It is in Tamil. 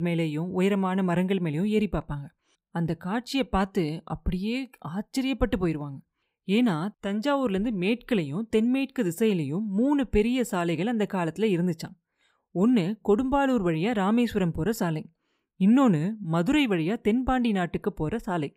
மேலேயும் உயரமான மரங்கள் மேலேயும் ஏறி பார்ப்பாங்க அந்த காட்சியை பார்த்து அப்படியே ஆச்சரியப்பட்டு போயிடுவாங்க ஏன்னா தஞ்சாவூர்லேருந்து மேற்குளையும் தென்மேற்கு திசையிலையும் மூணு பெரிய சாலைகள் அந்த காலத்தில் இருந்துச்சான் ஒன்று கொடும்பாலூர் வழியாக ராமேஸ்வரம் போகிற சாலை இன்னொன்று மதுரை வழியாக தென்பாண்டி நாட்டுக்கு போகிற சாலை